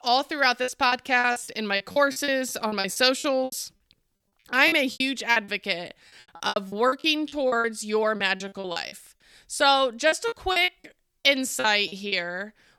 all throughout this podcast, in my courses, on my socials. I'm a huge advocate of working towards your magical life. So, just a quick insight here.